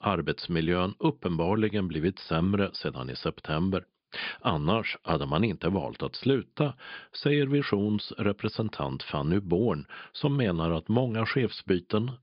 arbetsmiljön uppenbarligen blivit sämre sedan i september. Annars hade man inte valt att sluta, säger Visions representant Fanny Born, som menar att många chefsbyten,